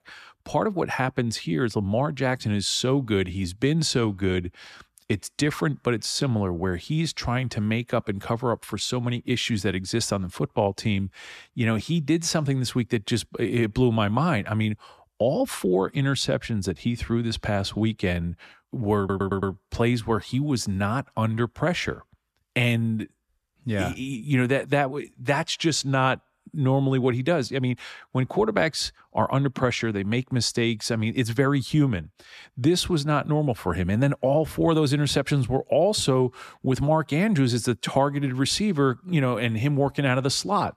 Part of what happens here is Lamar Jackson is so good; he's been so good. It's different, but it's similar. Where he's trying to make up and cover up for so many issues that exist on the football team, you know, he did something this week that just it blew my mind. I mean, all four interceptions that he threw this past weekend were plays where he was not under pressure, and yeah, he, you know that that that's just not. Normally, what he does I mean when quarterbacks are under pressure, they make mistakes i mean it's very human. This was not normal for him, and then all four of those interceptions were also with Mark Andrews as the targeted receiver, you know, and him working out of the slot